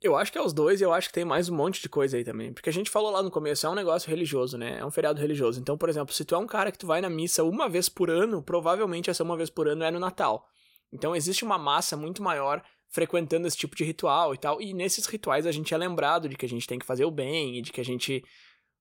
Eu acho que é os dois e eu acho que tem mais um monte de coisa aí também. Porque a gente falou lá no começo, é um negócio religioso, né? É um feriado religioso. Então, por exemplo, se tu é um cara que tu vai na missa uma vez por ano, provavelmente essa uma vez por ano é no Natal. Então, existe uma massa muito maior frequentando esse tipo de ritual e tal. E nesses rituais a gente é lembrado de que a gente tem que fazer o bem, e de que a gente.